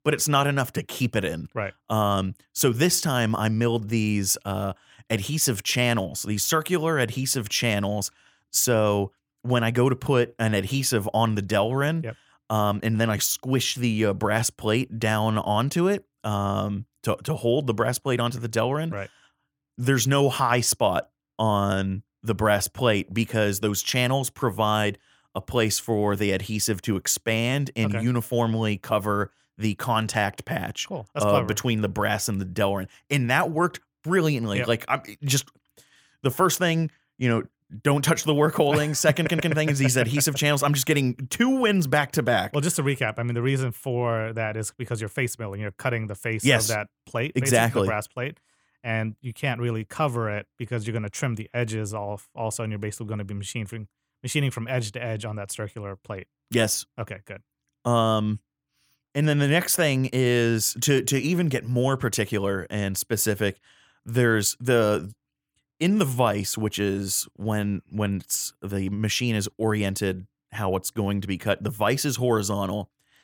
but it's not enough to keep it in. Right. Um. So this time I milled these uh, adhesive channels, these circular adhesive channels, so. When I go to put an adhesive on the Delrin yep. um, and then I squish the uh, brass plate down onto it um, to, to hold the brass plate onto the Delrin, right. there's no high spot on the brass plate because those channels provide a place for the adhesive to expand and okay. uniformly cover the contact patch cool. uh, between the brass and the Delrin. And that worked brilliantly. Yep. Like, I'm just the first thing, you know. Don't touch the work holding. Second thing is these adhesive channels. I'm just getting two wins back to back. Well, just to recap, I mean the reason for that is because you're face milling. You're cutting the face yes, of that plate exactly the brass plate, and you can't really cover it because you're going to trim the edges off also, and you're basically going to be machining machining from edge to edge on that circular plate. Yes. Okay. Good. Um, and then the next thing is to to even get more particular and specific. There's the in the vice which is when when it's the machine is oriented how it's going to be cut the vice is horizontal